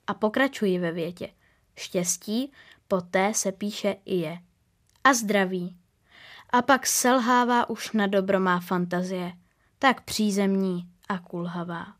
a pokračuji ve větě. Štěstí, poté se píše i je a zdraví. A pak selhává už na dobromá fantazie, tak přízemní a kulhavá.